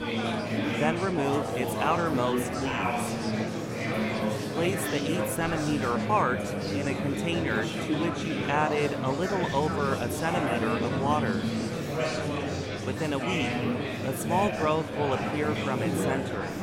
Then remove its outermost leaves place the 8 cm heart in a container to which you've added a little over a centimeter of water within a week a small growth will appear from its center